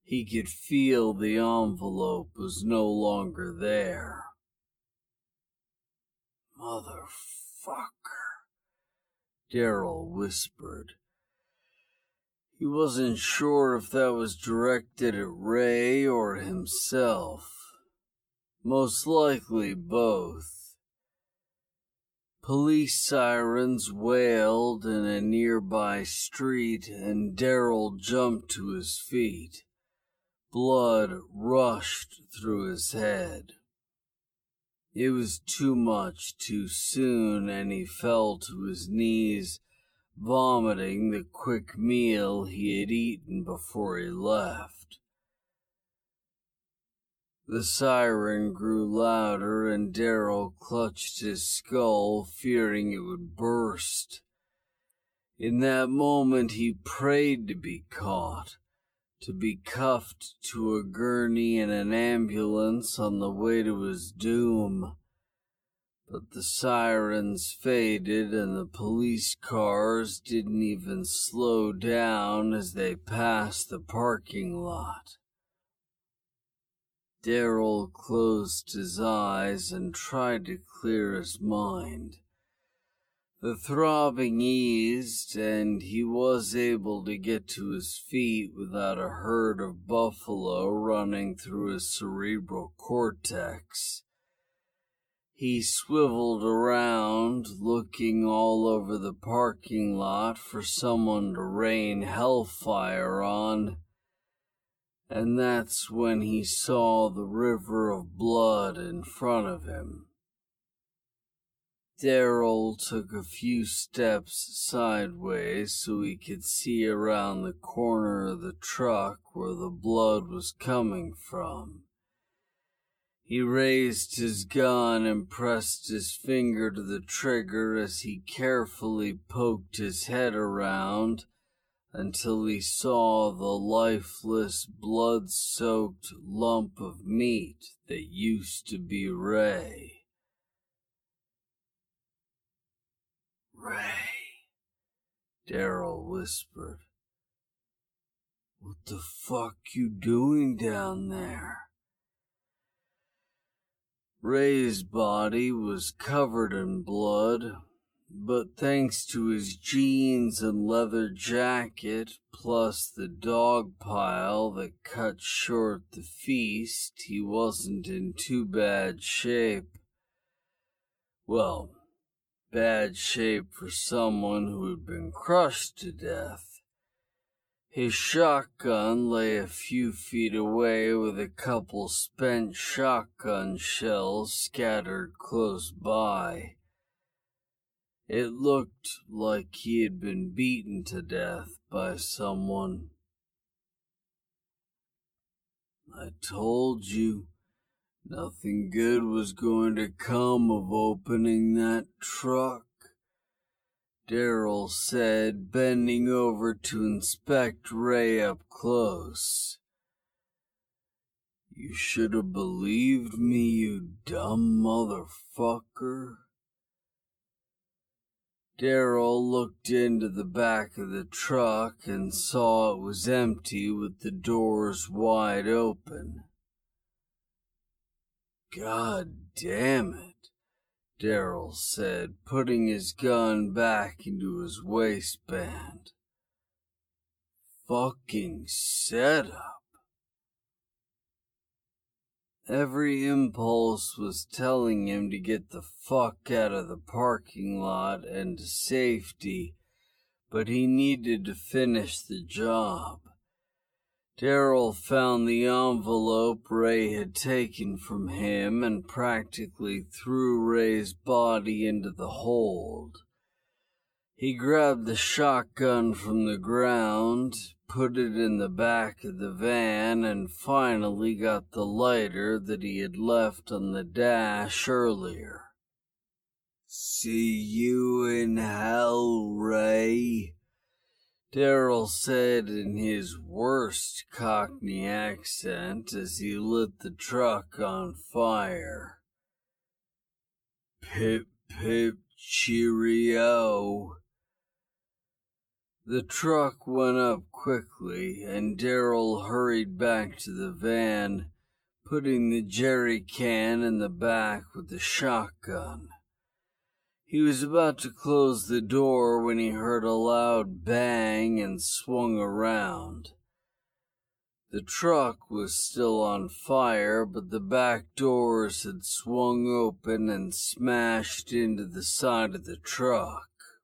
he could feel the envelope was no longer there motherfucker darrell whispered he wasn't sure if that was directed at ray or himself most likely both police sirens wailed in a nearby street and darrell jumped to his feet blood rushed through his head it was too much too soon and he fell to his knees Vomiting the quick meal he had eaten before he left. The siren grew louder, and Darrell clutched his skull, fearing it would burst. In that moment, he prayed to be caught, to be cuffed to a gurney in an ambulance on the way to his doom. But the sirens faded, and the police cars didn't even slow down as they passed the parking lot. Darrell closed his eyes and tried to clear his mind. The throbbing eased, and he was able to get to his feet without a herd of buffalo running through his cerebral cortex he swiveled around, looking all over the parking lot for someone to rain hellfire on. and that's when he saw the river of blood in front of him. darrell took a few steps sideways so he could see around the corner of the truck where the blood was coming from. he raised his gun and pressed his finger to the trigger as he carefully poked his head around until he saw the lifeless, blood soaked lump of meat that used to be ray. "ray!" darrell whispered. "what the fuck you doing down there? Ray's body was covered in blood, but thanks to his jeans and leather jacket, plus the dog pile that cut short the feast, he wasn't in too bad shape. Well, bad shape for someone who had been crushed to death. His shotgun lay a few feet away with a couple spent shotgun shells scattered close by. It looked like he had been beaten to death by someone. I told you, nothing good was going to come of opening that truck, Daryl said, bending over to inspect Ray up close. You should have believed me, you dumb motherfucker. Darryl looked into the back of the truck and saw it was empty with the doors wide open. God damn it, Darrell said, putting his gun back into his waistband. Fucking setup. Every impulse was telling him to get the fuck out of the parking lot and to safety, but he needed to finish the job. Darrell found the envelope Ray had taken from him and practically threw Ray's body into the hold. He grabbed the shotgun from the ground, put it in the back of the van, and finally got the lighter that he had left on the dash earlier. "See you in hell, Ray," Darrell said in his worst Cockney accent as he lit the truck on fire. Pip, pip, cheerio. The truck went up quickly, and Darrell hurried back to the van, putting the jerry can in the back with the shotgun. He was about to close the door when he heard a loud bang and swung around. The truck was still on fire, but the back doors had swung open and smashed into the side of the truck.